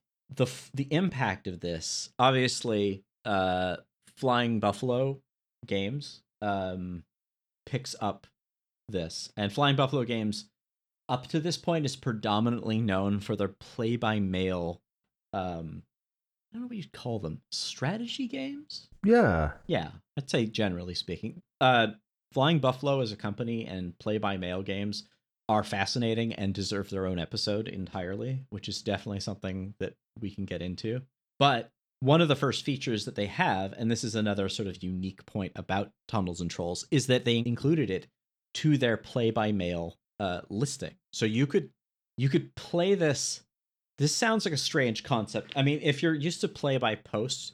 the f- the impact of this, obviously uh flying buffalo games um picks up this and flying buffalo games up to this point is predominantly known for their play by mail um i don't know what you'd call them strategy games yeah yeah i'd say generally speaking uh flying buffalo as a company and play by mail games are fascinating and deserve their own episode entirely which is definitely something that we can get into but one of the first features that they have, and this is another sort of unique point about Tunnels and Trolls, is that they included it to their play by mail uh, listing. So you could you could play this. This sounds like a strange concept. I mean, if you're used to play by post